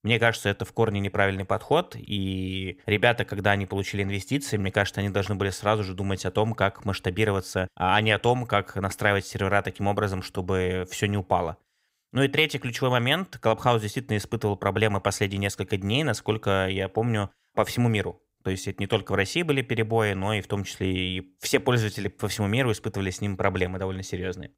Мне кажется, это в корне неправильный подход. И ребята, когда они получили инвестиции, мне кажется, они должны были сразу же думать о том, как масштабироваться, а не о том, как настраивать сервера таким образом, чтобы все не упало. Ну и третий ключевой момент. Клабхаус действительно испытывал проблемы последние несколько дней, насколько я помню, по всему миру. То есть это не только в России были перебои, но и в том числе и все пользователи по всему миру испытывали с ним проблемы довольно серьезные.